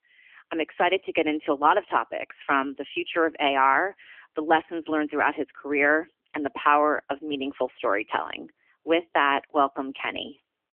I'm excited to get into a lot of topics from the future of AR, the lessons learned throughout his career, and the power of meaningful storytelling. With that, welcome Kenny.